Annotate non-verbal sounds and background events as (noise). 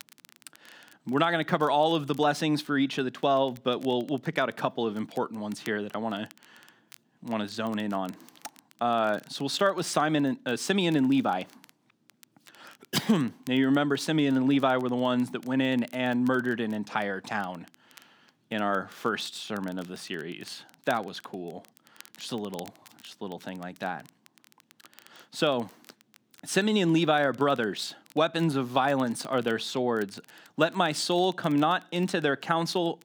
We're not going to cover all of the blessings for each of the twelve, but we'll, we'll pick out a couple of important ones here that I want to want to zone in on. Uh, so we'll start with Simon and, uh, Simeon and Levi. (clears throat) now you remember Simeon and Levi were the ones that went in and murdered an entire town in our first sermon of the series. That was cool, just a little just a little thing like that. So. Simeon and Levi are brothers. Weapons of violence are their swords. Let my soul come not into their council,